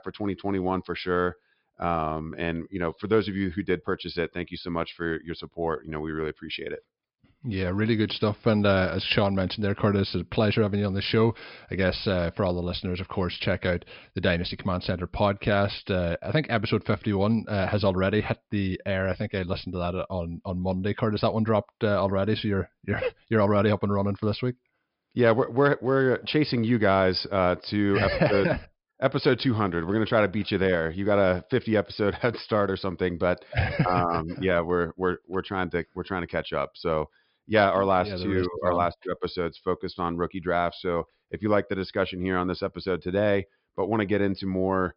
for 2021 for sure. Um, and you know, for those of you who did purchase it, thank you so much for your support. You know, we really appreciate it. Yeah, really good stuff. And uh, as Sean mentioned, there, Curtis, it's a pleasure having you on the show. I guess uh, for all the listeners, of course, check out the Dynasty Command Center podcast. Uh, I think episode fifty-one uh, has already hit the air. I think I listened to that on on Monday. Curtis, that one dropped uh, already, so you're you're you're already up and running for this week. Yeah, we're we're we're chasing you guys uh, to episode, episode two hundred. We're going to try to beat you there. You got a fifty episode head start or something, but um yeah, we're we're we're trying to we're trying to catch up. So. Yeah, our last, yeah two, our last two episodes focused on rookie drafts. So if you like the discussion here on this episode today, but want to get into more